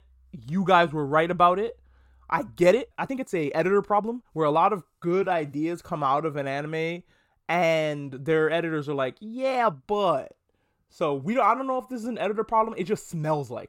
you guys were right about it. I get it. I think it's a editor problem where a lot of good ideas come out of an anime and their editors are like, "Yeah, but." So, we don't, I don't know if this is an editor problem, it just smells